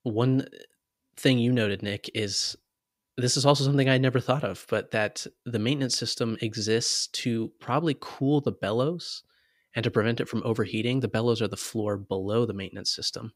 one thing you noted nick is this is also something i never thought of but that the maintenance system exists to probably cool the bellows and to prevent it from overheating the bellows are the floor below the maintenance system